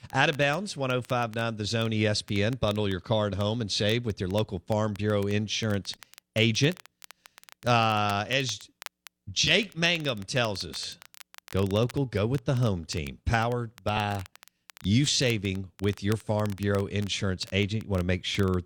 Out of bounds, 1059 the zone ESPN. Bundle your card home and save with your local Farm Bureau insurance agent uh, as jake mangum tells us go local go with the home team powered by you saving with your farm bureau insurance agent you want to make sure